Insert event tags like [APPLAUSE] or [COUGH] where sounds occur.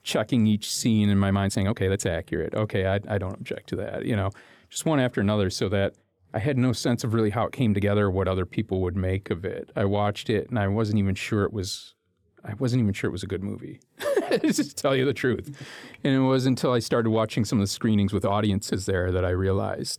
checking each scene in my mind, saying, "Okay, that's accurate. Okay, I, I don't object to that." You know, just one after another, so that I had no sense of really how it came together, what other people would make of it. I watched it, and I wasn't even sure it was, I wasn't even sure it was a good movie. [LAUGHS] Just [LAUGHS] Tell you the truth. And it wasn't until I started watching some of the screenings with audiences there that I